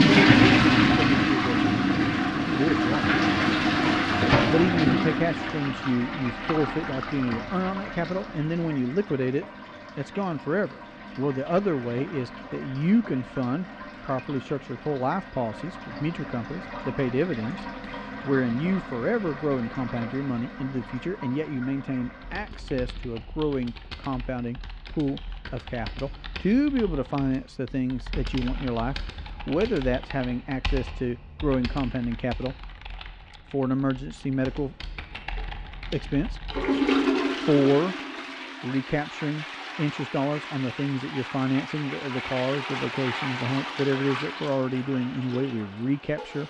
Well you can. It'll be to your detriment though. You can do what you want. But even if you pay cash for things, you, you forfeit the opportunity to earn on that capital. And then when you liquidate it, it's gone forever. Well, the other way is that you can fund properly structured whole life policies with mutual companies that pay dividends, wherein you forever grow and compound your money into the future. And yet you maintain access to a growing compounding pool of capital to be able to finance the things that you want in your life, whether that's having access to growing compounding capital for an emergency medical expense for recapturing interest dollars on the things that you're financing the, the cars the vacations the home whatever it is that we're already doing anyway we recapture